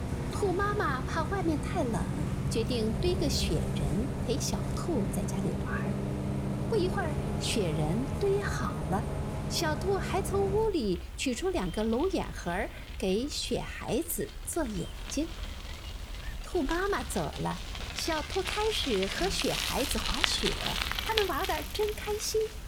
兔妈妈怕外面太冷，决定堆个雪人陪小兔在家里玩。不一会儿，雪人堆好了。小兔还从屋里取出两个龙眼核儿，给雪孩子做眼睛。兔妈妈走了，小兔开始和雪孩子滑雪，他们玩的真开心